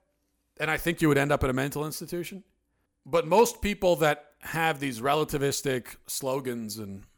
And I think you would end up in a mental institution. But most people that have these relativistic slogans and